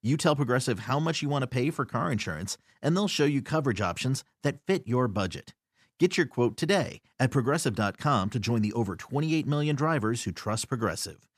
You tell Progressive how much you want to pay for car insurance, and they'll show you coverage options that fit your budget. Get your quote today at progressive.com to join the over 28 million drivers who trust Progressive.